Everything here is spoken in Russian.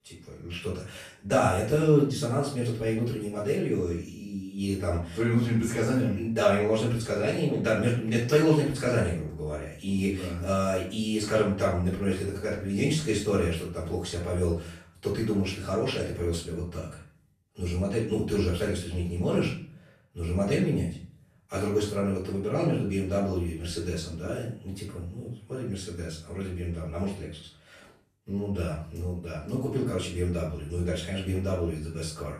типа, что-то. Да, это диссонанс между твоей внутренней моделью и, и там. Твоим внутренним предсказанием. Да, и ложными предсказаниями. Да, между. Это твои ложные предсказания, грубо говоря. И, да. э, и скажем, там, например, если это какая-то поведенческая история, что ты там плохо себя повел, то ты думаешь, что ты хороший, а ты повел себя вот так. Нужна модель. Ну, ты уже обстоятельства изменить не можешь, нужно модель менять. А с другой стороны, вот ты выбирал между BMW и Mercedes, да? Ну, типа, ну, вроде Mercedes, а вроде BMW, а может Lexus». Ну да, ну да. Ну, купил, короче, BMW. Ну и дальше, конечно, BMW is the best car.